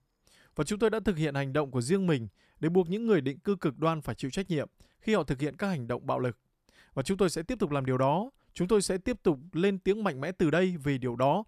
và chúng tôi đã thực hiện hành động của riêng mình để buộc những người định cư cực đoan phải chịu trách nhiệm khi họ thực hiện các hành động bạo lực và chúng tôi sẽ tiếp tục làm điều đó. Chúng tôi sẽ tiếp tục lên tiếng mạnh mẽ từ đây về điều đó